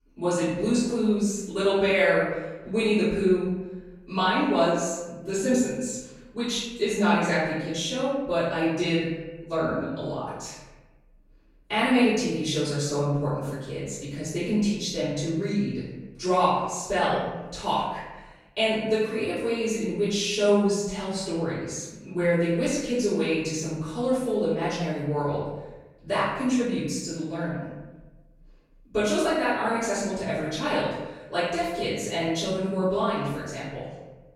Was it Blues Clues, Little Bear, Winnie the Pooh? Mine was The Simpsons, which is not exactly a kid's show, but I did learn a lot. Animated TV shows are so important for kids because they can teach them to read, draw, spell, talk. And the creative ways in which shows tell stories, where they whisk kids away to some colorful imaginary world, that contributes to the learning. But shows like that aren't accessible to every child, like deaf kids and children who are blind, for example,